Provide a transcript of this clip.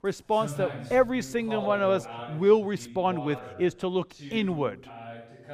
response that every single one of us will respond with is to look inward.